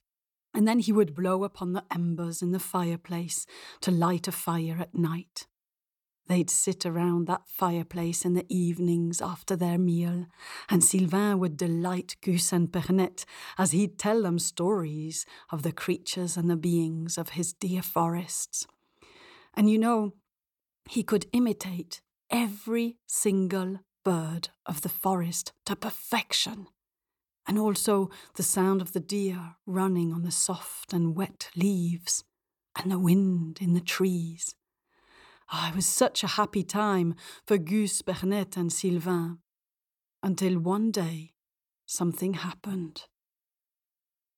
And then he would blow upon the embers in the fireplace to light a fire at night they'd sit around that fireplace in the evenings after their meal and sylvain would delight gus and pernette as he'd tell them stories of the creatures and the beings of his dear forests and you know he could imitate every single bird of the forest to perfection and also the sound of the deer running on the soft and wet leaves and the wind in the trees It was such a happy time for Goose, Bernette, and Sylvain, until one day something happened.